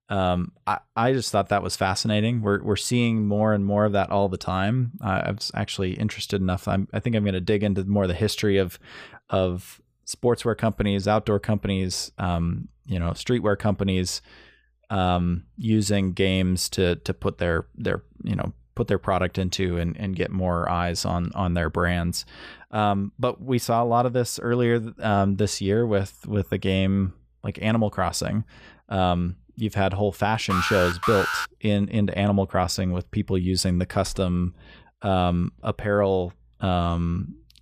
um, I I just thought that was fascinating. We're we're seeing more and more of that all the time. Uh, I was actually interested enough. i I think I'm going to dig into more of the history of of sportswear companies, outdoor companies, um, you know, streetwear companies um, using games to to put their their you know put their product into and and get more eyes on on their brands. Um, but we saw a lot of this earlier um, this year with with a game like Animal Crossing. Um, You've had whole fashion shows built in into Animal Crossing with people using the custom um, apparel um,